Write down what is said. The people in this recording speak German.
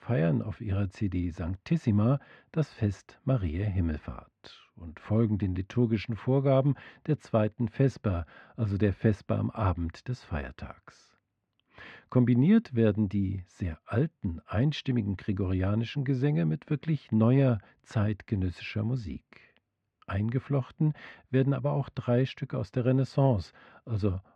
feiern auf ihrer CD Sanctissima das Fest Maria Himmelfahrt und folgen den liturgischen Vorgaben der zweiten Vesper, also der Vesper am Abend des Feiertags. Kombiniert werden die sehr alten, einstimmigen gregorianischen Gesänge mit wirklich neuer, zeitgenössischer Musik. Eingeflochten werden aber auch drei Stücke aus der Renaissance, also